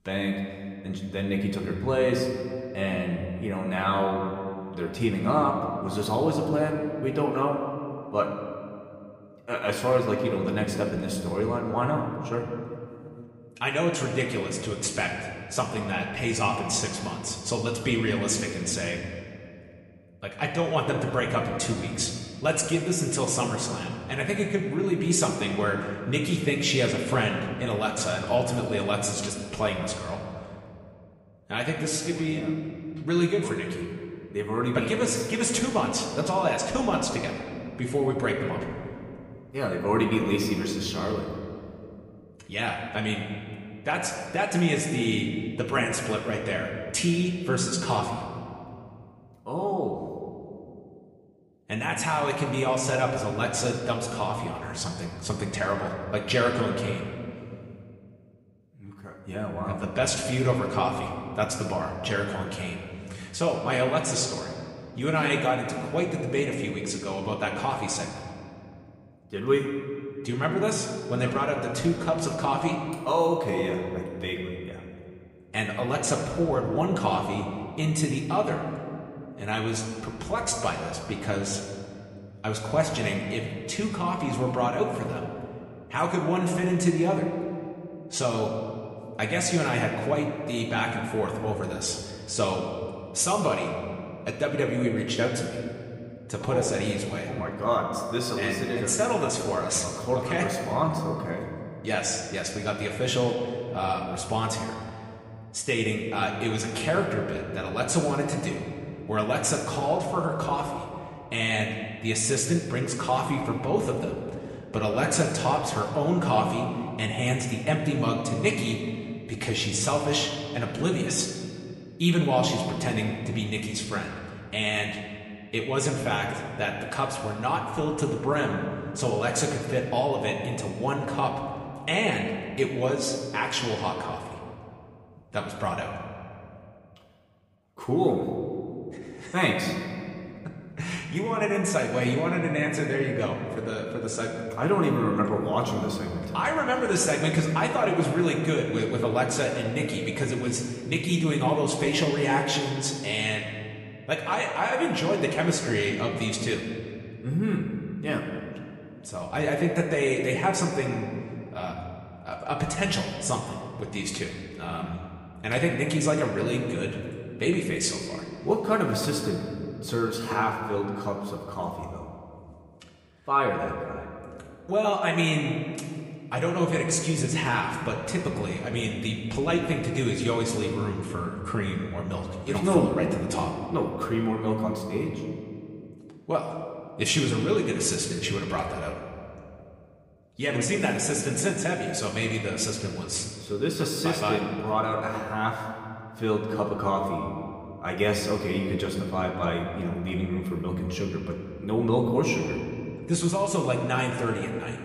bank, and then Nikki took her place, and you know now they're teaming up. Was this always a plan? We don't know. But as far as like, you know, the next step in this storyline, why not? Sure. I know it's ridiculous to expect something that pays off in six months. So let's be realistic and say like I don't want them to break up in two weeks. Let's give this until SummerSlam, and I think it could really be something where Nikki thinks she has a friend in Alexa, and ultimately Alexa's just playing this girl. And I think this could well, be yeah. really they've good been, for Nikki. They've already, but beat give Lacey. us give us two months. That's all I ask. Two months together before we break them up. Yeah, they've already beat Lacey versus Charlotte. Yeah, I mean, that's that to me is the the brand split right there. Tea versus coffee. Oh. And that's how it can be all set up is Alexa dumps coffee on her or something. Something terrible. Like Jericho and Cain. Okay. Yeah, wow. Have the best feud over coffee. That's the bar, Jericho and Kane. So my Alexa story. You and I got into quite the debate a few weeks ago about that coffee segment. Did we? Do you remember this? When no. they brought out the two cups of coffee? Oh, okay, yeah. I, vaguely, yeah. And Alexa poured one coffee into the other. And I was perplexed by this because I was questioning if two coffees were brought out for them, how could one fit into the other? So, I guess you and I had quite the back and forth over this. So, somebody at WWE reached out to me to put oh, us at ease. Way, oh my God, this elicited and, and settle this for us. A corporate okay. response, okay? Yes, yes, we got the official uh, response here, stating uh, it was a character bit that Alexa wanted to do. Where Alexa called for her coffee, and the assistant brings coffee for both of them. But Alexa tops her own coffee and hands the empty mug to Nikki because she's selfish and oblivious, even while she's pretending to be Nikki's friend. And it was, in fact, that the cups were not filled to the brim, so Alexa could fit all of it into one cup. And it was actual hot coffee that was brought out. Cool. Thanks. you wanted insight way. You wanted an answer. There you go for the for the segment. I don't even remember watching the segment today. I remember the segment cuz I thought it was really good with with Alexa and Nikki because it was Nikki doing all those facial reactions and like I I've enjoyed the chemistry of these two. mm mm-hmm. Mhm. Yeah. So, I I think that they they have something uh a potential something with these two. Mm-hmm. Um and I think Nikki's like a really good Babyface so far. What kind of assistant serves half filled cups of coffee, though? Fire that guy. Well, I mean, I don't know if it excuses half, but typically, I mean, the polite thing to do is you always leave room for cream or milk. You don't fill it right to the top. No, cream or milk on stage? Well, if she was a really good assistant, she would have brought that out. You haven't seen that assistant since, have you? So maybe the assistant was. So this assistant brought out a half. Filled cup of coffee, I guess, okay, you could justify it by, you know, leaving room for milk and sugar, but no milk or sugar. This was also like 9 30 at night.